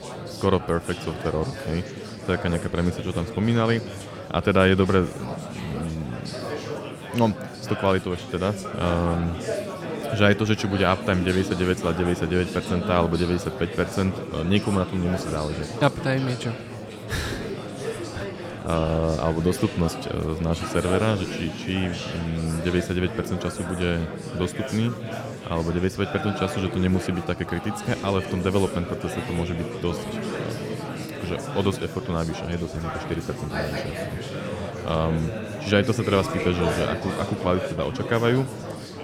skoro perfect software o rok, hej, to je taká nejaká premisa, čo tam spomínali a teda je dobre, mm, no, z toho ešte teda, um, že aj to, že či bude uptime 99,99% alebo 95%, uh, niekomu na tom nemusí záležať. Uptime je čo? Uh, alebo dostupnosť uh, z nášho servera, že či, či um, 99% času bude dostupný, alebo 95% času, že to nemusí byť také kritické, ale v tom development procese to môže byť dosť, akože um, o dosť efortu hej, dosiahnutie 4% keby. akoby. Um. Čiže aj to sa treba spýtať, že, že akú, akú kvalitu teda očakávajú.